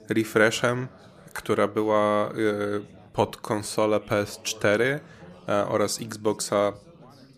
refreshem, która była pod konsolę PS4 oraz Xboxa